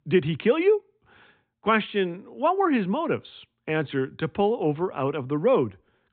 did he kill you? Question, what were his motives? Answer, to pull over out of the road.